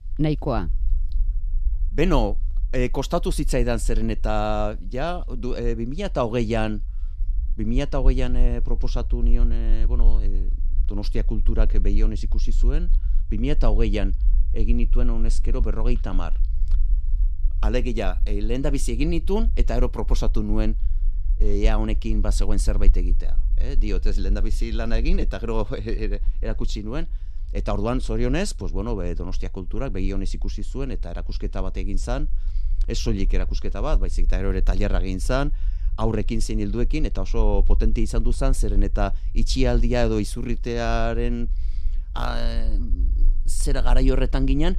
nahikoa? Beno, E, kostatu zitzaidan zeren eta ja, du, an bimila an proposatu nion, bueno e, donostia kulturak behi honez ikusi zuen bimila eta hogeian egin nituen honezkero berrogei tamar alegeia ja, e, bizi egin nituen eta ero proposatu nuen e, ea honekin bazegoen zerbait egitea. E, dio, ez lehen bizi lan egin, eta gero erakutsi nuen. Eta orduan zorionez, pues, bueno, be, donostia kulturak, begionez ikusi zuen, eta erakusketa bat egin zan, ez solik erakusketa bat, baizik eta erore tailerra egin zan, aurrekin zein helduekin eta oso potente izan du zeren eta itxialdia edo izurritearen a, zera gara horretan ginen,